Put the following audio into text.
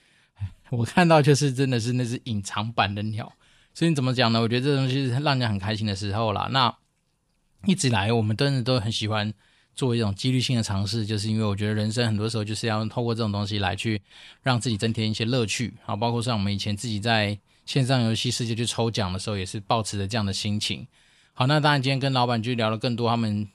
我看到就是真的是那只隐藏版的鸟，所以你怎么讲呢？我觉得这东西是让人很开心的时候啦。那一直来，我们真的都很喜欢做一种几率性的尝试，就是因为我觉得人生很多时候就是要透过这种东西来去让自己增添一些乐趣啊。包括像我们以前自己在线上游戏世界去抽奖的时候，也是保持着这样的心情。好，那当然今天跟老板去聊了更多他们